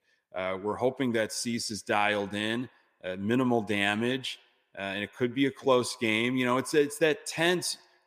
Uh, we're hoping that Cease is dialed in, uh, minimal damage, uh, and it could be a close game. You know, it's it's that tense